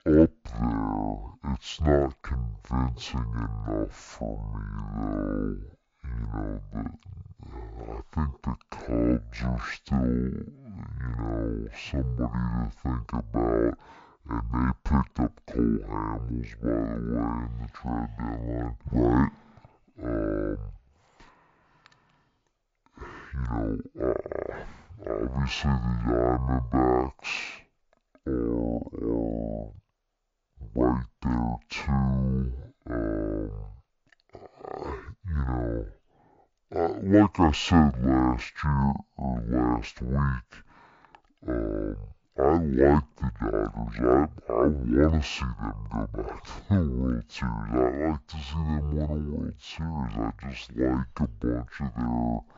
up there it's not convincing enough for me though you know that i think the cubs are still you know somebody to think about and they picked up cole hamels by the way in the trade deadline right um you know uh, obviously the diamondbacks are are right there too um I, you know I, like i said last year or last week um, I like the Dodgers. I, I want to see them go back to the World Series. I like to see them win a World Series. I just like a bunch of their